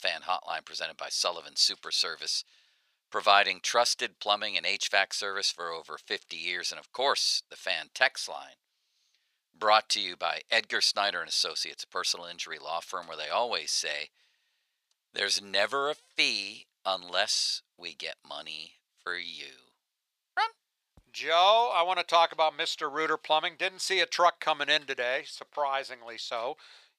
Fan Hotline, presented by Sullivan Super Service, providing trusted plumbing and HVAC service for over 50 years. And, of course, the Fan Text Line, brought to you by Edgar Snyder & Associates, a personal injury law firm where they always say, there's never a fee unless we get money for you. Joe, I want to talk about Mr. Rooter Plumbing. Didn't see a truck coming in today, surprisingly so.